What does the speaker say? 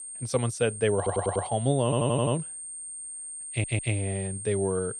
And someone said they were home alone and they were